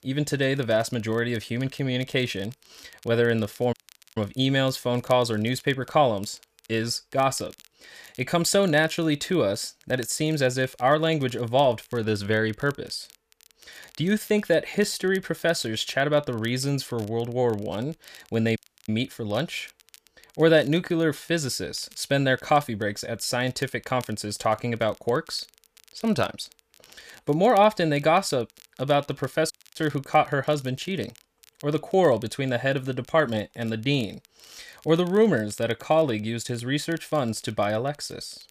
Even today, the vast majority of human communication, whether in the form of emails, phone calls, or newspaper columns, is gossip. It comes so naturally to us that it seems as if our language evolved for this very purpose. Do you think that history professors chat about the reasons for World War I when they meet for lunch? Or that nuclear physicists spend their coffee breaks at scientific conferences talking about quarks? Sometimes. But more often, they gossip about the professor who caught her husband cheating, or the quarrel between the head of the department and the dean. Or the rumors that a colleague used his research funds to buy a Lexus.